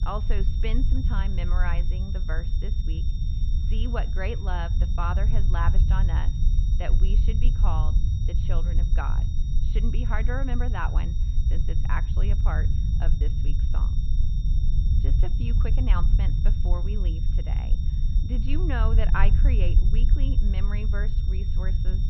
Also, spend some time memorizing the verse this week. See what great love the Father has lavished on us that we should be called the children of God. Shouldn't be hard to remember that one since it's actually a part of this week's song. Just a few quick announcements before we leave today. Did you know that I create weekly memory verse resources